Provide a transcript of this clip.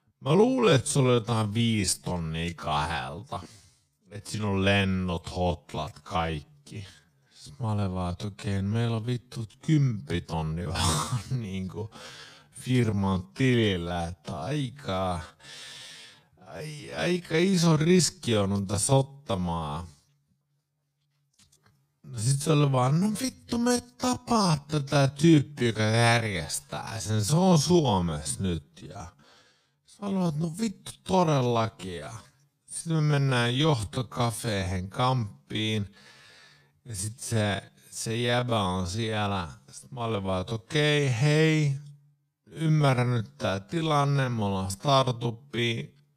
mä luulen, että se oli jotain viisi tonnia kahdelta että siinä on lennot, hotlat, kaikki. Sitten mä olin vaan, että okei, no meillä on vittu kymppitonni vaan niin kuin firman tilillä, että aika, aika iso riski on tässä ottamaan. No sitten se oli vaan, no vittu, me tapaa tätä tyyppiä, joka järjestää sen, se on Suomessa nyt. Ja se oli vaan, että no vittu, todellakin. Ja. Sitten me mennään johtokafeihin kampiin, ja sitten se, se jäbä on siellä. Sitten mä olin vaan, että okei, okay, hei, ymmärrän nyt tämä tilanne, me ollaan startuppi,